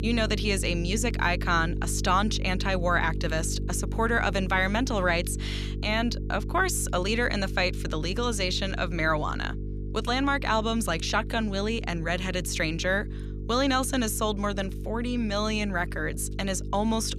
you know that he is a music icon, a staunch anti war activist, a supporter of environmental rights, and, of course, a leader in the fight for the legalization of marijuana. With landmark albums like Shotgun Willie and Redheaded Stranger, willie nelson has sold more than 40 million records and is almost